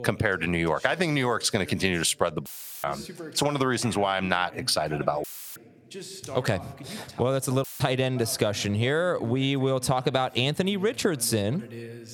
compared to New York. I think New York's going to continue to spread the ball around. It's one of the reasons why I'm not excited about Okay, well that's a little tight end discussion here. We will talk about Anthony Richardson.